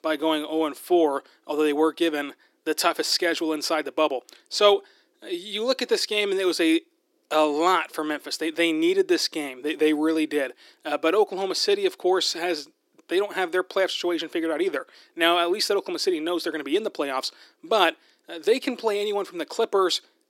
by going 0 4, although they were given the toughest schedule inside the bubble so you look at this game and it was a, a lot for memphis they, they needed this game they, they really did uh, but oklahoma city of course has they don't have their playoff situation figured out either now at least at oklahoma city knows they're going to be in the playoffs but they can play anyone from the clippers